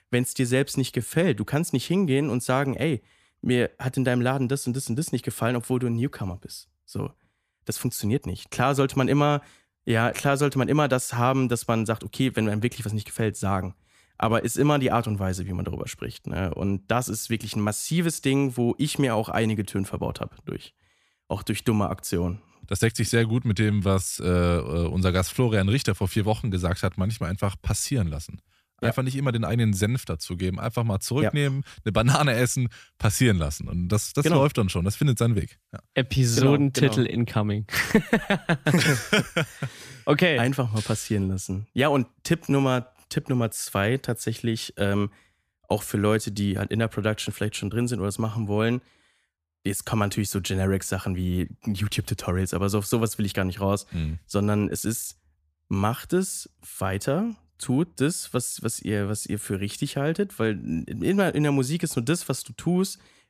wenn es dir selbst nicht gefällt. Du kannst nicht hingehen und sagen, ey, mir hat in deinem Laden das und das und das nicht gefallen, obwohl du ein Newcomer bist. So, das funktioniert nicht. Klar sollte man immer, ja, klar sollte man immer das haben, dass man sagt, okay, wenn einem wirklich was nicht gefällt, sagen. Aber ist immer die Art und Weise, wie man darüber spricht. Ne? Und das ist wirklich ein massives Ding, wo ich mir auch einige Töne verbaut habe, durch, auch durch dumme Aktionen. Das deckt sich sehr gut mit dem, was äh, unser Gast Florian Richter vor vier Wochen gesagt hat, manchmal einfach passieren lassen. Ja. Einfach nicht immer den einen Senf dazu geben. Einfach mal zurücknehmen, ja. eine Banane essen, passieren lassen. Und das, das, das genau. läuft dann schon. Das findet seinen Weg. Ja. Episodentitel genau. Genau. incoming. okay. Einfach mal passieren lassen. Ja, und Tipp Nummer, Tipp Nummer zwei tatsächlich, ähm, auch für Leute, die halt in der Production vielleicht schon drin sind oder es machen wollen. Jetzt kommen natürlich so generic Sachen wie YouTube Tutorials, aber so sowas will ich gar nicht raus, mhm. sondern es ist, macht es weiter. Tut das, was, was, ihr, was ihr für richtig haltet, weil in der, in der Musik ist nur das, was du tust,